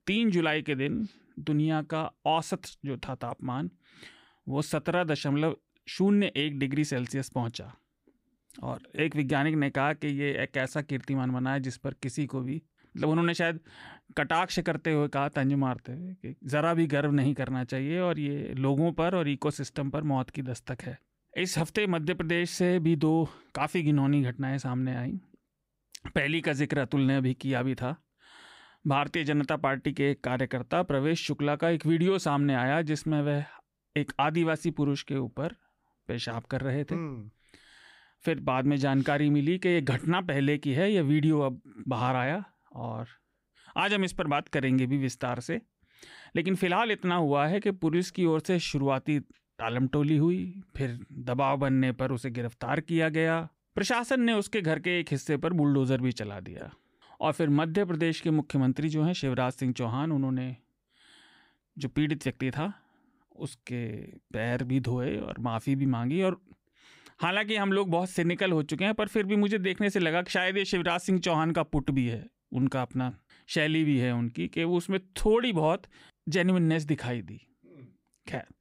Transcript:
तीन जुलाई के दिन दुनिया का औसत जो था तापमान वो सत्रह दशमलव शून्य एक डिग्री सेल्सियस पहुंचा और एक वैज्ञानिक ने कहा कि ये एक ऐसा कीर्तिमान बना है जिस पर किसी को भी मतलब उन्होंने शायद कटाक्ष करते हुए कहा तंज मारते हुए कि जरा भी गर्व नहीं करना चाहिए और ये लोगों पर और इको पर मौत की दस्तक है इस हफ्ते मध्य प्रदेश से भी दो काफ़ी गिनौनी घटनाएँ सामने आई पहली का जिक्र अतुल ने अभी किया भी था भारतीय जनता पार्टी के कार्यकर्ता प्रवेश शुक्ला का एक वीडियो सामने आया जिसमें वह एक आदिवासी पुरुष के ऊपर पेशाब कर रहे थे फिर बाद में जानकारी मिली कि ये घटना पहले की है यह वीडियो अब बाहर आया और आज हम इस पर बात करेंगे भी विस्तार से लेकिन फिलहाल इतना हुआ है कि पुलिस की ओर से शुरुआती टालमटोली हुई फिर दबाव बनने पर उसे गिरफ्तार किया गया प्रशासन ने उसके घर के एक हिस्से पर बुलडोज़र भी चला दिया और फिर मध्य प्रदेश के मुख्यमंत्री जो हैं शिवराज सिंह चौहान उन्होंने जो पीड़ित व्यक्ति था उसके पैर भी धोए और माफ़ी भी मांगी और हालांकि हम लोग बहुत सिनिकल हो चुके हैं पर फिर भी मुझे देखने से लगा कि शायद ये शिवराज सिंह चौहान का पुट भी है उनका अपना शैली भी है उनकी कि वो उसमें थोड़ी बहुत जेन्यननेस दिखाई दी खैर